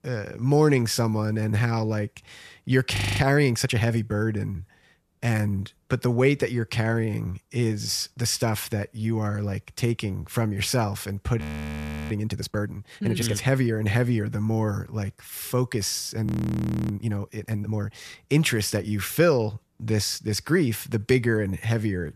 mourning someone and how, like, you're carrying such a heavy burden. And, but the weight that you're carrying is the stuff that you are, like, taking from yourself and putting into this burden. And mm-hmm. it just gets heavier and heavier the more, like, focus and, you know, it, and the more interest that you fill this this grief, the bigger and heavier it